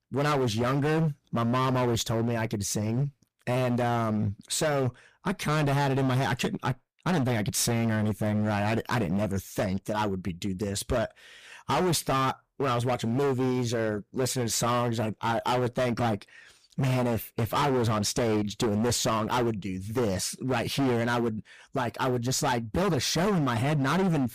when I was younger, my mom always told me I could sing, and um, so I kind of had it in my head. I couldn't. I. I didn't think I could sing or anything, right? I, I didn't never think that I would be do this, but I always thought when I was watching movies or listening to songs, like I, I would think, like, man, if if I was on stage doing this song, I would do this right here, and I would like, I would just like build a show in my head, not even